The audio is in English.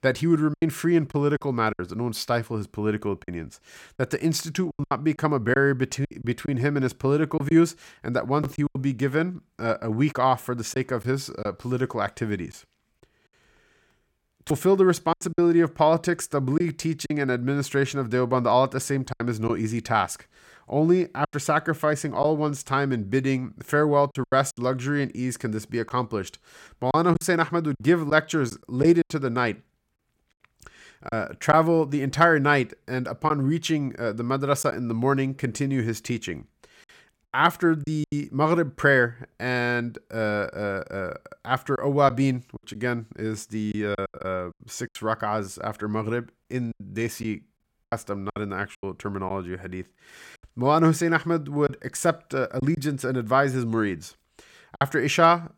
That he would remain free in political matters and no won't stifle his political opinions. That the institute will not become a barrier between him and his political views and that once he will be given a week off for the sake of his political activities. To Fulfill the responsibility of politics, the bleak teaching and administration of Deoband all at the same time is no easy task. Only after sacrificing all one's time and bidding farewell to rest, luxury, and ease can this be accomplished. Maulana Hussein Ahmad would give lectures late into the night, uh, travel the entire night, and upon reaching uh, the madrasa in the morning, continue his teaching. After the Maghrib prayer and uh, uh, uh, after Awabin, which again is the uh, uh, six rak'ahs after Maghrib in Desi custom, not in the actual terminology of Hadith. Moulana Hussain Ahmad would accept uh, allegiance and advise his murid's. After Isha, uh,